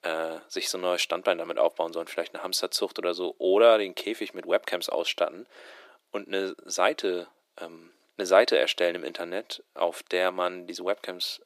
äh, sich so ein neues Standbein damit aufbauen sollen. Vielleicht eine Hamsterzucht oder so. Oder den Käfig mit Webcams ausstatten und eine Seite. Eine Seite erstellen im Internet, auf der man diese Webcams